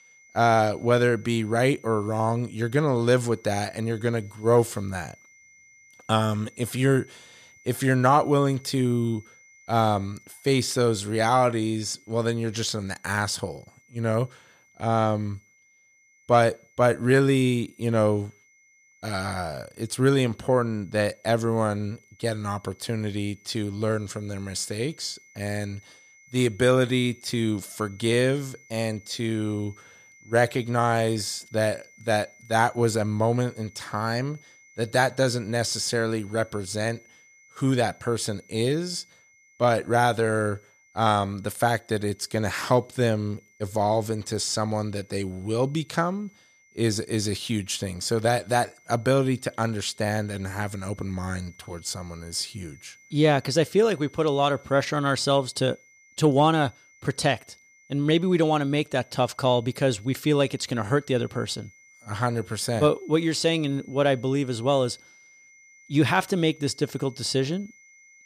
whether it be right or wrong, you're gonna live with that, and you're gonna grow from that. Um, if you're if you're not willing to um, face those realities, well, then you're just an asshole. You know, um, but but really, you know. Uh, it's really important that everyone get an opportunity to learn from their mistakes, and the ability to forgive and to recognize that that that was a moment in time that that doesn't necessarily represent who that person is, but rather um, the fact that it's going to help them evolve into someone that they will become is is a huge thing. So that that ability to understand and have an open mind towards someone is huge. Yeah, because I feel like we put a lot of pressure on ourselves to to wanna protect. And maybe we don't want to make that tough call because we feel like it's going to hurt the other person. hundred percent. But what you're saying and what I believe as well is you have to make this difficult decision